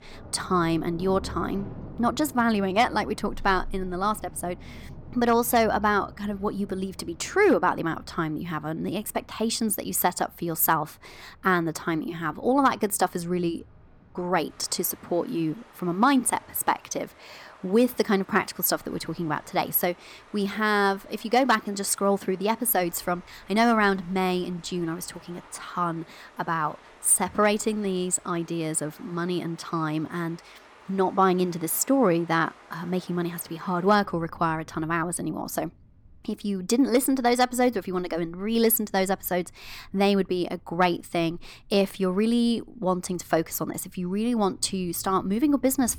time and your time, not just valuing it, like we talked about in the last episode, but also about kind of what you believe to be true about the amount of time that you have and the expectations that you set up for yourself and the time that you have. All of that good stuff is really. Great to support you from a mindset perspective with the kind of practical stuff that we're talking about today. So, we have, if you go back and just scroll through the episodes from, I know around May and June, I was talking a ton about separating these ideas of money and time and not buying into this story that uh, making money has to be hard work or require a ton of hours anymore. So, if you didn't listen to those episodes, or if you want to go and re listen to those episodes, they would be a great thing. If you're really wanting to focus on this, if you really want to start moving your business